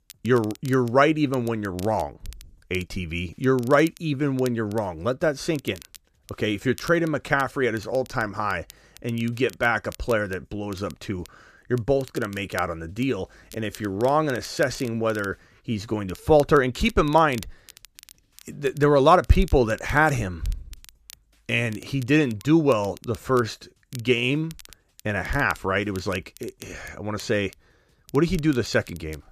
you're you're right even when you're wrong, ATV. You're right even when you're wrong. Let that sink in, okay? If you're trading McCaffrey at his all time high and you get back a player that blows up too, you're both gonna make out on the deal. And if you're wrong in assessing whether He's going to falter. And keep in mind, th- there were a lot of people that had him, and he didn't do well the first game and a half, right? It was like, it, I want to say, what did he do the second game?